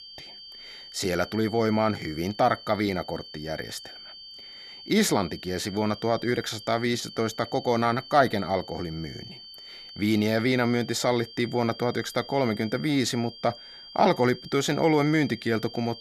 Siellä tuli voimaan hyvin tarkka viinakorttijärjestelmä. Islanti kiesi vuonna 1915 kokonaan kaiken alkoholin myynnin. Viiniä ja viinan myynti sallittiin vuonna 1935, mutta alkoholipitoisen oluen myyntikielto